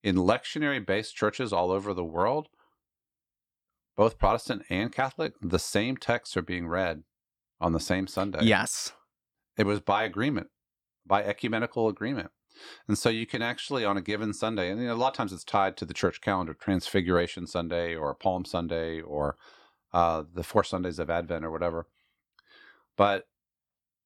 in lectionary based churches all over the world, both Protestant and Catholic, the same texts are being read on the same Sunday. Yes. It was by agreement, by ecumenical agreement. And so you can actually, on a given Sunday, and you know, a lot of times it's tied to the church calendar, Transfiguration Sunday or Palm Sunday or uh, the four Sundays of Advent or whatever. But